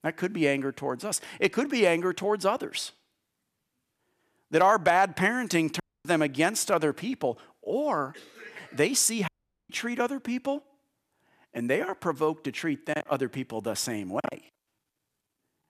That could be anger towards us. It could be anger towards others. That our bad parenting turns them against other people, or they see treat other people and they are provoked to treat them, other people the same way.